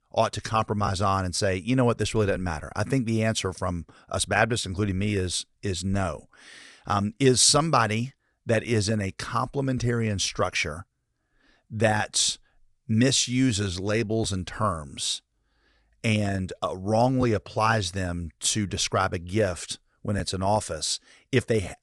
ought to compromise on and say, you know what, this really doesn't matter? I think the answer from us Baptists, including me, is is no. Um, is somebody that is in a complementarian structure that misuses labels and terms and uh, wrongly applies them to describe a gift when it's an office. If they